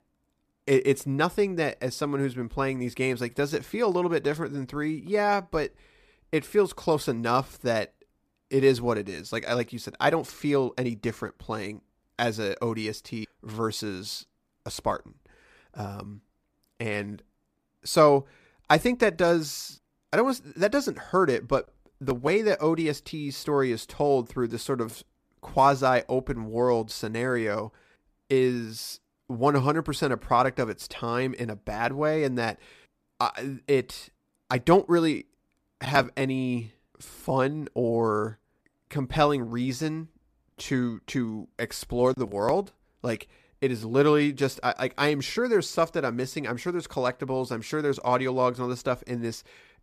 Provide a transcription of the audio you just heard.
it, it's nothing that as someone who's been playing these games, like, does it feel a little bit different than three? Yeah, but. It feels close enough that it is what it is. Like I, like you said, I don't feel any different playing as a ODST versus a Spartan. Um, and so I think that does. I don't. That doesn't hurt it. But the way that ODST's story is told through this sort of quasi open world scenario is one hundred percent a product of its time in a bad way. In that I, it, I don't really. Have any fun or compelling reason to to explore the world like it is literally just i like I am sure there's stuff that I'm missing I'm sure there's collectibles I'm sure there's audio logs and all this stuff in this